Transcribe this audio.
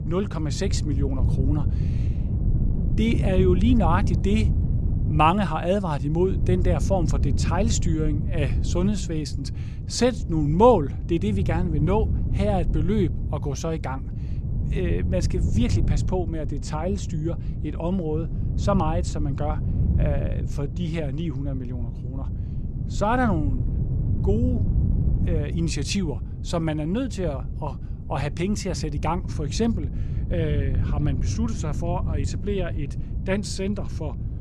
0,6 millioner kroner. Det er jo lige nøjagtigt det, mange har advaret imod den der form for detaljstyring af sundhedsvæsenet. Sæt nogle mål, det er det, vi gerne vil nå. Her et beløb og gå så i gang. Man skal virkelig passe på med at detaljstyre et område så meget, som man gør for de her 900 millioner kroner. Så er der nogle gode initiativer, som man er nødt til at have penge til at sætte i gang. For eksempel har man besluttet sig for at etablere et dansk center for